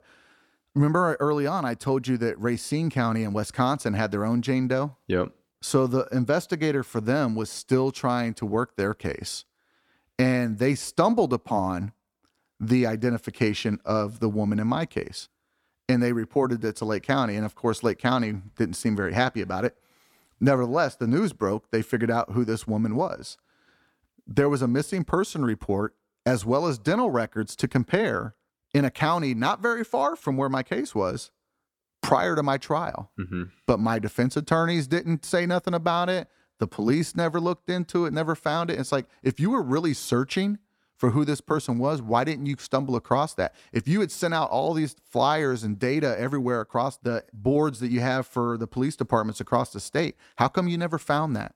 remember, early on, I told you that Racine County in Wisconsin had their own Jane Doe. Yep. So the investigator for them was still trying to work their case, and they stumbled upon the identification of the woman in my case, and they reported that to Lake County, and of course, Lake County didn't seem very happy about it. Nevertheless, the news broke. They figured out who this woman was. There was a missing person report as well as dental records to compare in a county not very far from where my case was prior to my trial. Mm-hmm. But my defense attorneys didn't say nothing about it. The police never looked into it, never found it. It's like if you were really searching, for who this person was, why didn't you stumble across that? If you had sent out all these flyers and data everywhere across the boards that you have for the police departments across the state, how come you never found that?